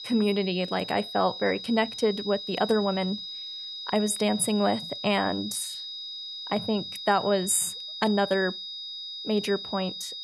community. Like, I felt very connected with the other women I was dancing with. And I think that was another major point